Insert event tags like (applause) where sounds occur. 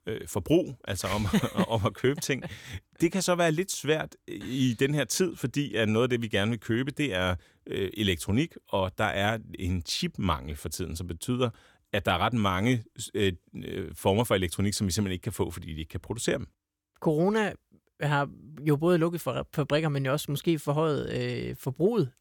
øh, forbrug, altså om, (laughs) om at købe ting. Det kan så være lidt svært i den her tid, fordi at noget af det, vi gerne vil købe, det er øh, elektronik, og der er en chipmangel for tiden, som betyder, at der er ret mange øh, former for elektronik, som vi simpelthen ikke kan få, fordi vi ikke kan producere dem. Corona har jo både lukket fabrikker, for, for men jo også måske forhøjet øh, forbruget.